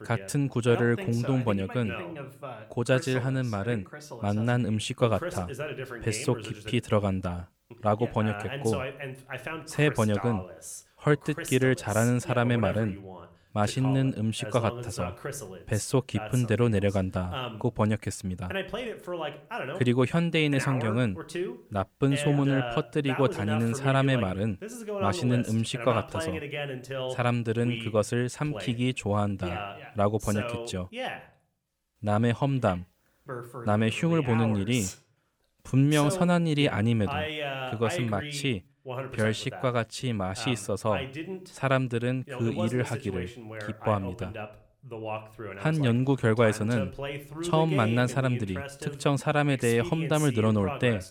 같은 구절을 공동 번역은 고자질하는 말은 맛난 음식과 같아 뱃속 깊이 들어간다라고 번역했고 새 번역은 헐뜯기를 잘하는 사람의 말은 맛있는 음식과 같아서 뱃속 깊은 대로 내려간다고 번역했습니다. 그리고 현대인의 성경은 나쁜 소문을 퍼뜨리고 다니는 사람의 말은 맛있는 음식과 같아서 사람들은 그것을 삼키기 좋아한다. 라고 번역했죠. 남의 험담, 남의 흉을 보는 일이 분명 선한 일이 아님에도 그것은 마치 별식과 같이 맛이 있어서 사람들은 그 일을 하기를 기뻐합니다. 한 연구 결과에서는 처음 만난 사람들이 특정 사람에 대해 험담을 늘어놓을 때